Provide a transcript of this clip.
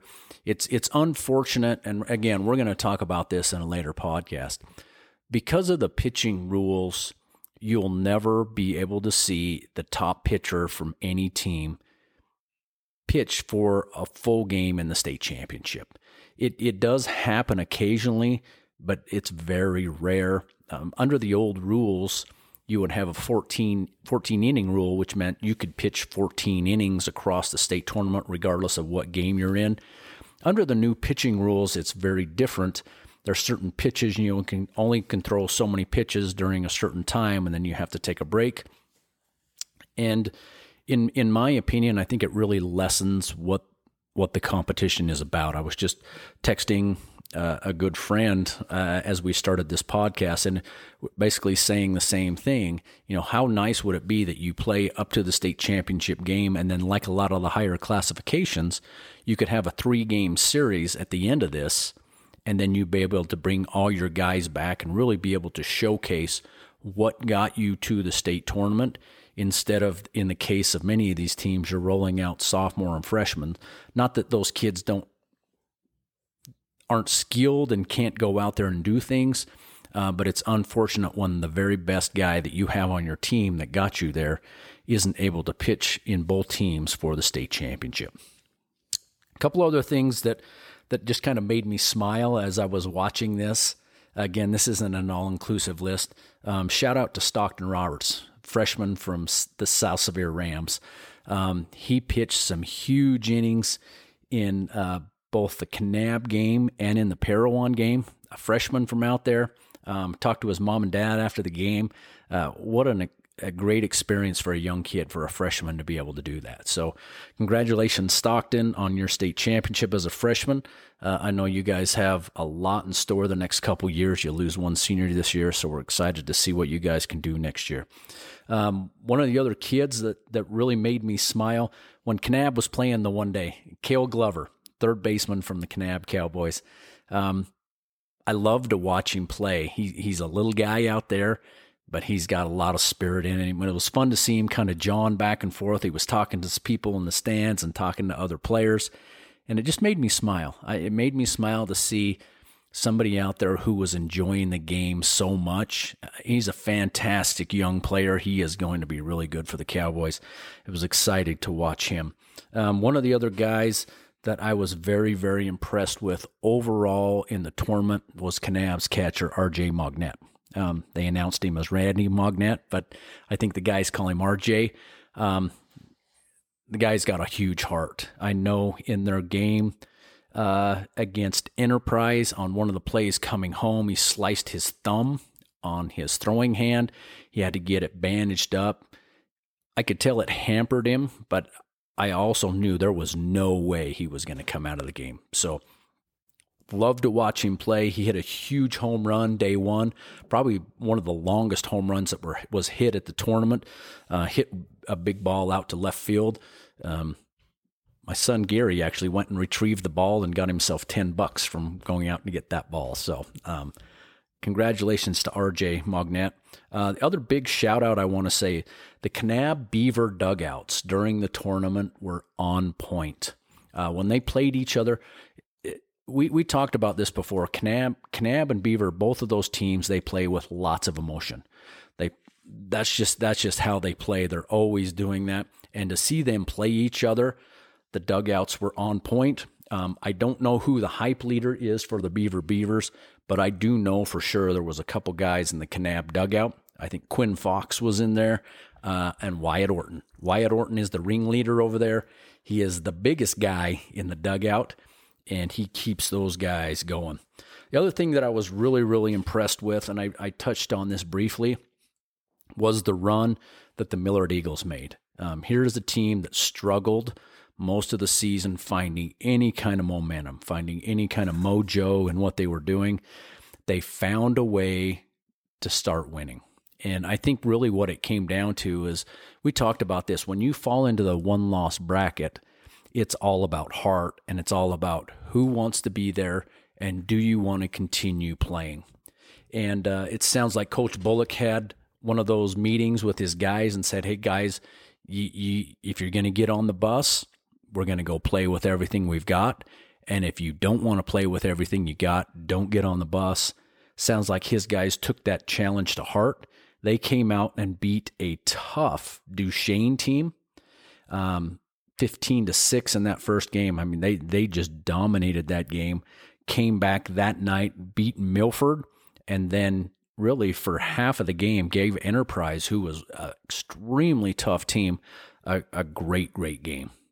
It's it's unfortunate. And again, we're going to talk about this in a later podcast because of the pitching rules. You'll never be able to see the top pitcher from any team pitch for a full game in the state championship. It it does happen occasionally. But it's very rare. Um, under the old rules, you would have a 14, 14 inning rule, which meant you could pitch fourteen innings across the state tournament, regardless of what game you're in. Under the new pitching rules, it's very different. There are certain pitches you can only can throw so many pitches during a certain time and then you have to take a break. and in in my opinion, I think it really lessens what what the competition is about. I was just texting. Uh, a good friend uh, as we started this podcast and basically saying the same thing you know how nice would it be that you play up to the state championship game and then like a lot of the higher classifications you could have a three game series at the end of this and then you'd be able to bring all your guys back and really be able to showcase what got you to the state tournament instead of in the case of many of these teams you're rolling out sophomore and freshmen not that those kids don't Aren't skilled and can't go out there and do things, uh, but it's unfortunate when the very best guy that you have on your team that got you there isn't able to pitch in both teams for the state championship. A couple other things that that just kind of made me smile as I was watching this. Again, this isn't an all-inclusive list. Um, shout out to Stockton Roberts, freshman from the South severe Rams. Um, he pitched some huge innings in. Uh, both the Knab game and in the Parowan game. A freshman from out there um, talked to his mom and dad after the game. Uh, what an, a great experience for a young kid, for a freshman to be able to do that. So, congratulations, Stockton, on your state championship as a freshman. Uh, I know you guys have a lot in store the next couple years. You'll lose one senior this year, so we're excited to see what you guys can do next year. Um, one of the other kids that, that really made me smile when Knab was playing the one day, Cale Glover third baseman from the canab cowboys um, i love to watch him play he, he's a little guy out there but he's got a lot of spirit in him and it was fun to see him kind of jawing back and forth he was talking to people in the stands and talking to other players and it just made me smile I, it made me smile to see somebody out there who was enjoying the game so much he's a fantastic young player he is going to be really good for the cowboys it was exciting to watch him um, one of the other guys that i was very very impressed with overall in the tournament was canav's catcher rj mognet um, they announced him as Randy mognet but i think the guys call him rj um, the guy's got a huge heart i know in their game uh, against enterprise on one of the plays coming home he sliced his thumb on his throwing hand he had to get it bandaged up i could tell it hampered him but I also knew there was no way he was going to come out of the game. So loved to watch him play. He hit a huge home run day 1, probably one of the longest home runs that were was hit at the tournament. Uh, hit a big ball out to left field. Um, my son Gary actually went and retrieved the ball and got himself 10 bucks from going out to get that ball. So, um Congratulations to RJ Mognet. Uh, the other big shout out I want to say the Knab Beaver dugouts during the tournament were on point. Uh, when they played each other, it, we, we talked about this before. Knab and Beaver, both of those teams, they play with lots of emotion. They, that's just That's just how they play. They're always doing that. And to see them play each other, the dugouts were on point. I don't know who the hype leader is for the Beaver Beavers, but I do know for sure there was a couple guys in the Kanab dugout. I think Quinn Fox was in there, uh, and Wyatt Orton. Wyatt Orton is the ringleader over there. He is the biggest guy in the dugout, and he keeps those guys going. The other thing that I was really really impressed with, and I I touched on this briefly, was the run that the Millard Eagles made. Here is a team that struggled. Most of the season, finding any kind of momentum, finding any kind of mojo in what they were doing, they found a way to start winning. And I think really what it came down to is we talked about this. When you fall into the one loss bracket, it's all about heart and it's all about who wants to be there and do you want to continue playing. And uh, it sounds like Coach Bullock had one of those meetings with his guys and said, Hey, guys, you, you, if you're going to get on the bus, we're going to go play with everything we've got. And if you don't want to play with everything you got, don't get on the bus. Sounds like his guys took that challenge to heart. They came out and beat a tough Duchesne team um, 15 to 6 in that first game. I mean, they, they just dominated that game, came back that night, beat Milford, and then really for half of the game gave Enterprise, who was an extremely tough team, a, a great, great game.